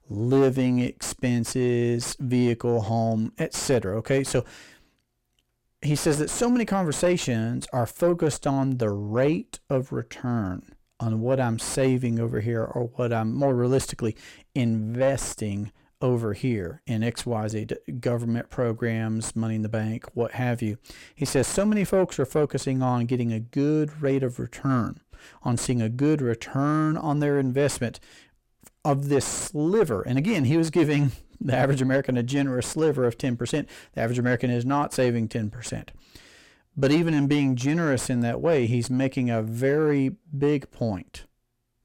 living expenses vehicle home etc okay so he says that so many conversations are focused on the rate of return on what i'm saving over here or what i'm more realistically investing over here in XYZ, government programs, money in the bank, what have you. He says so many folks are focusing on getting a good rate of return, on seeing a good return on their investment of this sliver. And again, he was giving the average American a generous sliver of 10%. The average American is not saving 10%. But even in being generous in that way, he's making a very big point,